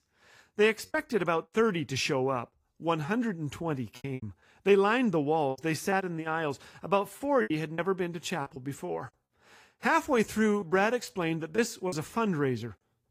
They expected about 30 to show up. 120 came. They lined the walls, they sat in the aisles. About 40 had never been to chapel before. Halfway through, Brad explained that this was a fundraiser.